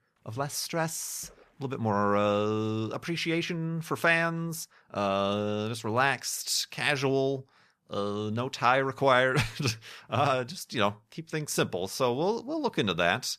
of less stress a little bit more uh, appreciation for fans uh, just relaxed casual uh, no tie required uh, just you know keep things simple so we'll we'll look into that